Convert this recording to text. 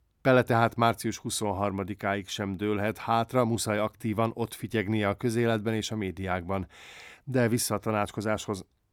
Pele tehát március 23-áig sem dőlhet hátra, muszáj aktívan ott figyegnie a közéletben és a médiákban. De vissza a tanácskozáshoz.